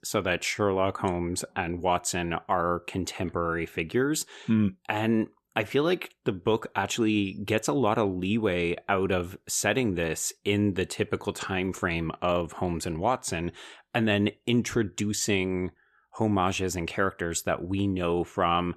so that Sherlock Holmes and Watson are contemporary figures mm. and I feel like the book actually gets a lot of leeway out of setting this in the typical time frame of Holmes and Watson and then introducing homages and characters that we know from